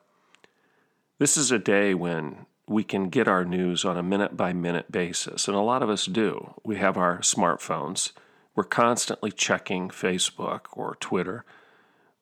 this is a day when we can get our news on a minute by minute basis and a lot of us do we have our smartphones we're constantly checking facebook or twitter